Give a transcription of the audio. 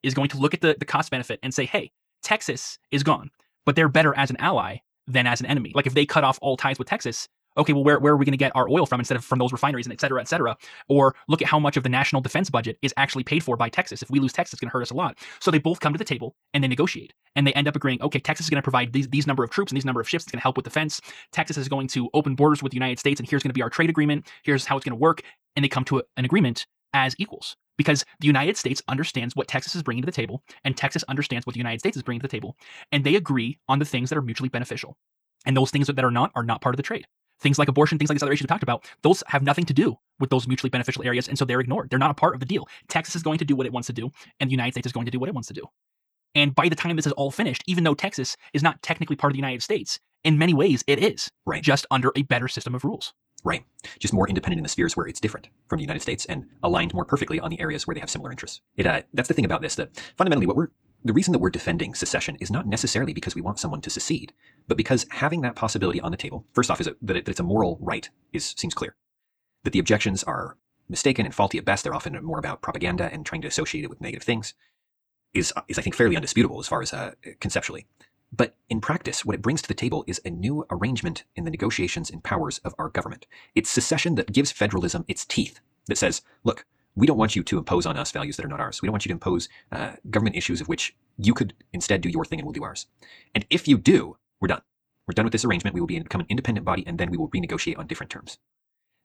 Is going to look at the the cost benefit and say, hey, Texas is gone, but they're better as an ally than as an enemy. Like if they cut off all ties with Texas, okay, well, where where are we gonna get our oil from instead of from those refineries and et cetera, et cetera? Or look at how much of the national defense budget is actually paid for by Texas. If we lose Texas, it's gonna hurt us a lot. So they both come to the table and they negotiate and they end up agreeing okay texas is going to provide these these number of troops and these number of ships it's going to help with defense texas is going to open borders with the united states and here's going to be our trade agreement here's how it's going to work and they come to a, an agreement as equals because the united states understands what texas is bringing to the table and texas understands what the united states is bringing to the table and they agree on the things that are mutually beneficial and those things that are not are not part of the trade. Things like abortion, things like these other issues we talked about, those have nothing to do with those mutually beneficial areas. And so they're ignored. They're not a part of the deal. Texas is going to do what it wants to do, and the United States is going to do what it wants to do. And by the time this is all finished, even though Texas is not technically part of the United States, in many ways it is. Right. Just under a better system of rules. Right just more independent in the spheres where it's different from the United States and aligned more perfectly on the areas where they have similar interests. It uh, that's the thing about this that fundamentally what we're the reason that we're defending secession is not necessarily because we want someone to secede, but because having that possibility on the table, first off is it that it, that it's a moral right is seems clear. that the objections are, Mistaken and faulty at best, they're often more about propaganda and trying to associate it with negative things. Is, uh, is I think, fairly undisputable as far as uh, conceptually. But in practice, what it brings to the table is a new arrangement in the negotiations and powers of our government. It's secession that gives federalism its teeth, that says, look, we don't want you to impose on us values that are not ours. We don't want you to impose uh, government issues of which you could instead do your thing and we'll do ours. And if you do, we're done. We're done with this arrangement. We will be in, become an independent body, and then we will renegotiate on different terms.